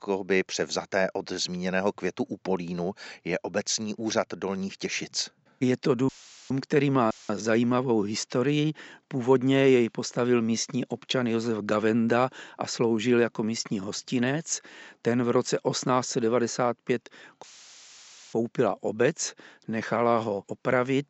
by převzaté od zmíněného květu upolínu je obecní úřad dolních Těšic. Je to dům, který má zajímavou historii. Původně jej postavil místní občan Josef Gavenda a sloužil jako místní hostinec. Ten v roce 1895 koupila obec, nechala ho